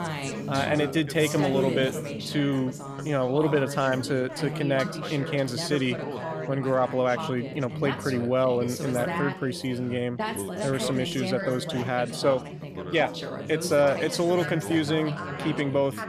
uh, and it did take him a little bit to you know a little bit of time to to connect in Kansas City when Garoppolo actually you know played pretty well in, in that third preseason game. There were some issues that those two had. So yeah, it's uh it's a little confusing keeping both